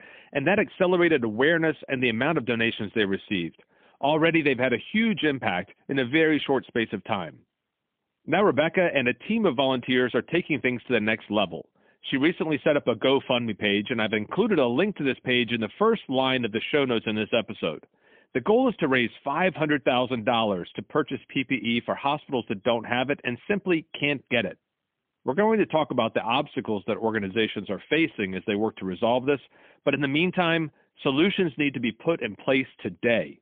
and that accelerated awareness and the amount of donations they received. Already, they've had a huge impact in a very short space of time. Now, Rebecca and a team of volunteers are taking things to the next level. She recently set up a GoFundMe page, and I've included a link to this page in the first line of the show notes in this episode. The goal is to raise $500,000 to purchase PPE for hospitals that don't have it and simply can't get it. We're going to talk about the obstacles that organizations are facing as they work to resolve this, but in the meantime, solutions need to be put in place today.